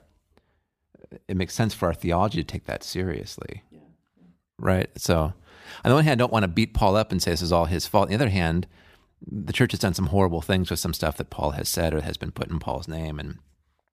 makes sense for our theology to take that seriously, yeah. Yeah. right? So, on the one hand, I don't want to beat Paul up and say this is all his fault. On the other hand, the church has done some horrible things with some stuff that Paul has said or has been put in Paul's name, and